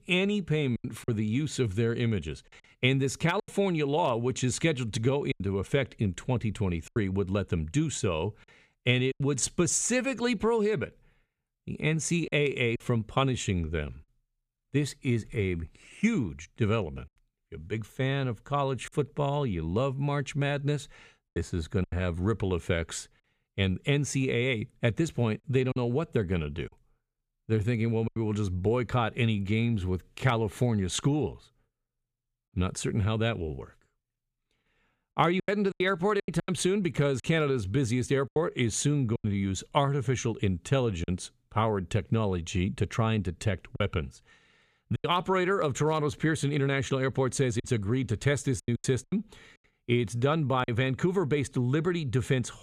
any payment for the use of their images. And this California law, which is scheduled to go into effect in 2023, would let them do so. And it would specifically prohibit the NCAA from punishing them. This is a huge development. You're a big fan of college football, you love March Madness this is going to have ripple effects and NCAA at this point they don't know what they're going to do they're thinking well maybe we'll just boycott any games with california schools not certain how that will work are you heading to the airport anytime soon because canada's busiest airport is soon going to use artificial intelligence powered technology to try and detect weapons the operator of toronto's pearson international airport says it's agreed to test this new system it's done by Vancouver based Liberty Defense